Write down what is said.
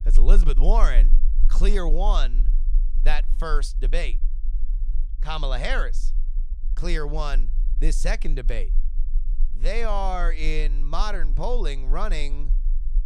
Elizabeth Warren clear won that first debate. Kamala Harris clear won this second debate. They are in modern polling running.